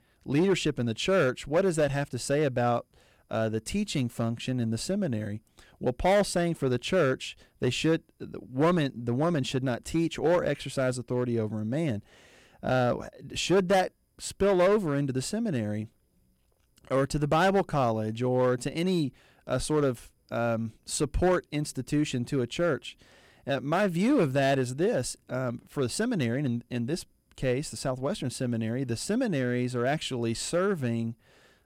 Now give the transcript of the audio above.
leadership in the church? What does that have to say about uh, the teaching function in the seminary? Well, Paul's saying for the church, they should, the, woman, the woman should not teach or exercise authority over a man. Uh, should that spill over into the seminary? Or to the Bible college, or to any uh, sort of um, support institution to a church. Uh, my view of that is this um, for the seminary, and in, in this case, the Southwestern Seminary, the seminaries are actually serving